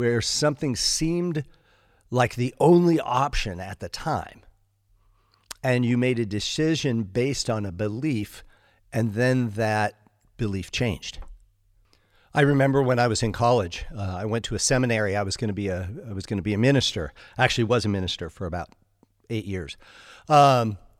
something seemed like the only option at the time, and you made a decision based on a belief, and then that belief changed. I remember when I was in college, uh, I went to a seminary. I was going to be a I was going to be a minister. I actually, was a minister for about eight years. Um,